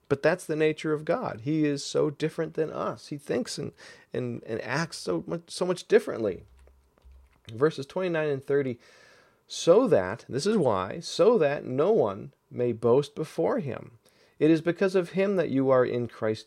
But that's the nature of God. He is so different than us. He thinks and, and, and acts so much, so much differently. Verses 29 and 30. So that, this is why, so that no one may boast before him. It is because of him that you are in